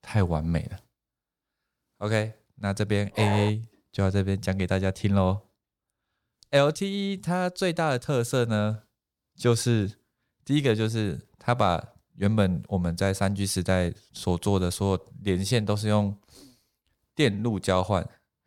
太完美了，OK，那这边 AA 就要这边讲给大家听喽。LTE 它最大的特色呢，就是第一个就是它把原本我们在三 G 时代所做的所有连线都是用电路交换